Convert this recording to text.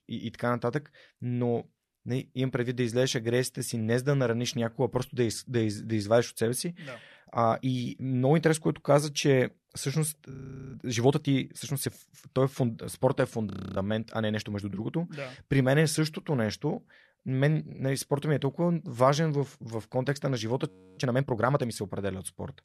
и, и така нататък. Но не, имам предвид да излезеш агресията си, не за да нараниш някого, а просто да, из, да, из, да извадиш от себе си. Да. А, и много интересно, което каза, че всъщност животът ти, всъщност той е фун, спорта е фундамент, а не нещо между другото. Да. При мен е същото нещо. Мен, нали, спорта ми е толкова важен в, в контекста на живота, че на мен програмата ми се определя от спорта.